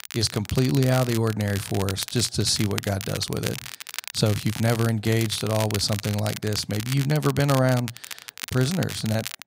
is completely out of the ordinary for us just to see what God does with it. So if you've never engaged at all with something like this, maybe you've never been around prisoners, and that